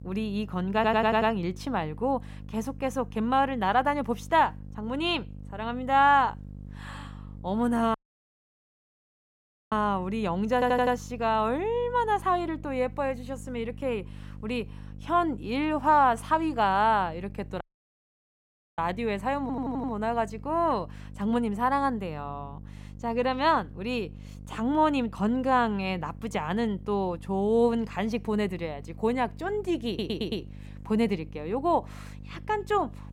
우리 이 건강 잃지 말고 계속 계속 갯마을을 날아다녀 봅시다. 장모님, 사랑합니다. 어머나, 우리 영자씨가 얼... 하나 사위를 또 예뻐해 주셨으면 이렇게 우리 현일화 사위가 이렇게 또 라디오에 사연 보내 와 가지고 장모님 사랑한대요. 자, 그러면 우리 장모님 건강에 나쁘지 않은 또 좋은 간식 보내 드려야지. 곤약 쫀디기 보내 드릴게요. 요거 약간 좀